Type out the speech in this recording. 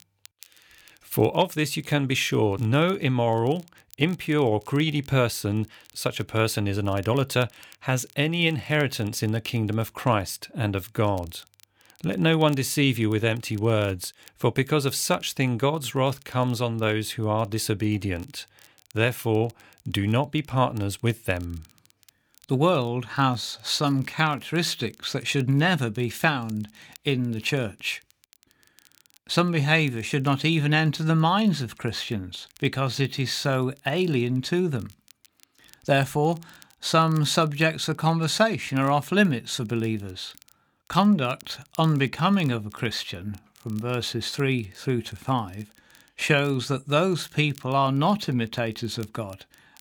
For of this you can be sure no immoral, impure, or greedy person, such a person is an idolater, has any inheritance in the kingdom of Christ and of God. Let no one deceive you with empty words, for because of such thing God's wrath comes on those who are disobedient. Therefore, do not be partners with them. The world has some characteristics that should never be found in the church. Some behaviour should not even enter the minds of Christians because it is so alien to them. Therefore, some subjects of conversation are off limits for believers. Conduct unbecoming of a Christian, from verses 3 through to 5, shows that those people are not imitators of God